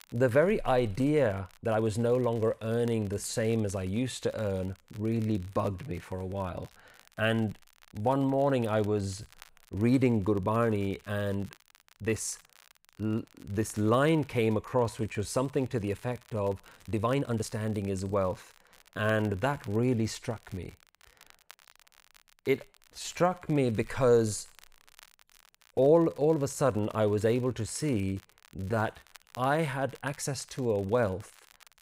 The very idea that I was no longer earning the same as I used to earn really bugged me for a while, and one morning I was reading Gurbani, and this this line came across which was something to the effect of divine understanding is wealth and that really struck me it struck me because all, all of a sudden I was able to see that i had access to a wealth